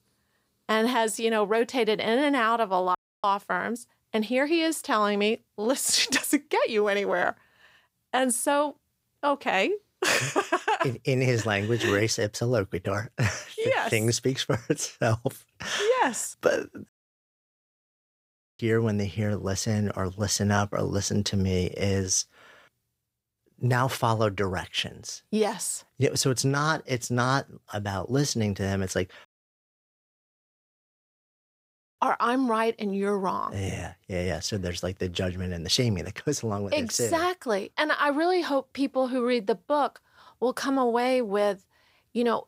and has, you know, rotated in and out of a lot law firms. And here he is telling me, listen doesn't get you anywhere. And so, okay. in, in his language, res ipsa loquitur, the yes. thing speaks for itself. Yes. But hear when they hear listen or listen up or listen to me is now follow directions. Yes. So it's not, it's not about listening to them. It's like, or i'm right and you're wrong yeah yeah yeah so there's like the judgment and the shaming that goes along with exactly. it exactly and i really hope people who read the book will come away with you know